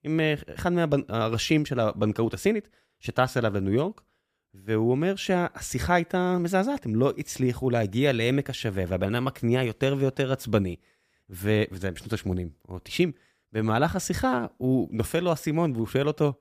עם אה, אחד מהראשים מהבנ... של הבנקאות הסינית, שטס אליו לניו יורק, והוא אומר שהשיחה הייתה מזעזעת, הם לא הצליחו להגיע לעמק השווה, והבן אדם יותר ויותר עצבני. ו... וזה היה בשנות ה-80 או 90, במהלך השיחה הוא נופל לו הסימון והוא שואל אותו,